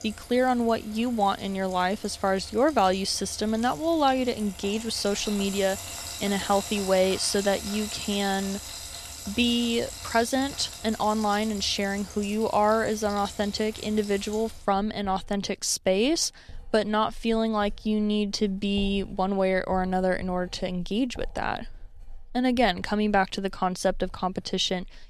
be clear on what you want in your life as far as your value system. And that will allow you to engage with social media in a healthy way so that you can be present and online and sharing who you are as an authentic individual from an authentic space, but not feeling like you need to be one way or another in order to engage with that. And again, coming back to the concept of competition,